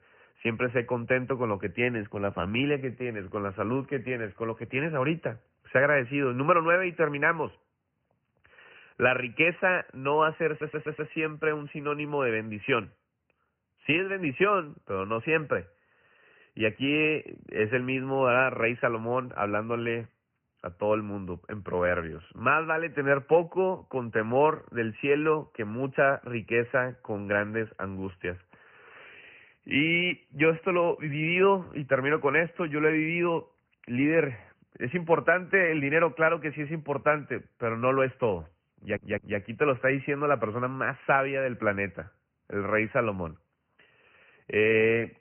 Siempre sé contento con lo que tienes, con la familia que tienes, con la salud que tienes, con lo que tienes ahorita. Sé agradecido. Número nueve y terminamos. La riqueza no va a ser siempre un sinónimo de bendición. Sí es bendición, pero no siempre. Y aquí es el mismo ¿verdad? rey Salomón hablándole a todo el mundo en proverbios. Más vale tener poco con temor del cielo que mucha riqueza con grandes angustias y yo esto lo he vivido y termino con esto yo lo he vivido líder es importante el dinero claro que sí es importante pero no lo es todo y aquí te lo está diciendo la persona más sabia del planeta el rey salomón eh,